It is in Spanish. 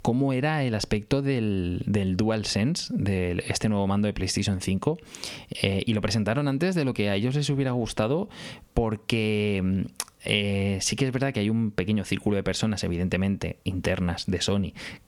cómo era el aspecto del, del DualSense, de este... Nuevo mando de PlayStation 5. Eh, y lo presentaron antes de lo que a ellos les hubiera gustado. Porque eh, sí que es verdad que hay un pequeño círculo de personas, evidentemente, internas de Sony,